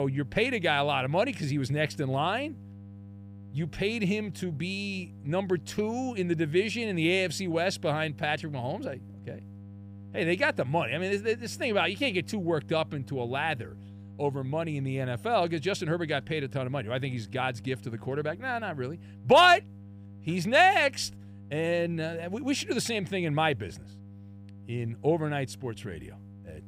you paid a guy a lot of money cuz he was next in line you paid him to be number 2 in the division in the afc west behind patrick mahomes I, okay Hey, they got the money. I mean, this thing about you can't get too worked up into a lather over money in the NFL because Justin Herbert got paid a ton of money. I think he's God's gift to the quarterback? No, nah, not really. But he's next. And uh, we, we should do the same thing in my business, in overnight sports radio.